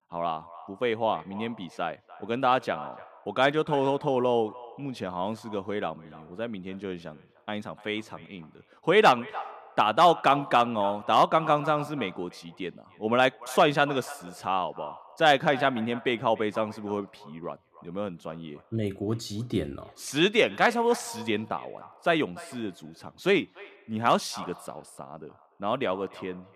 。好啦，不废话，明天比赛我跟大家讲哦、喔，我刚才就偷偷透露，目前好像是个灰狼迷，我在明天就很想按一场非常硬的灰狼。打到刚刚哦，打到刚刚这样是美国几点呢、啊？我们来算一下那个时差好不好？再来看一下明天背靠背这样是不是会疲软？有没有很专业？美国几点呢、哦？十点，该差不多十点打完，在勇士的主场，所以你还要洗个澡啥的，然后聊个天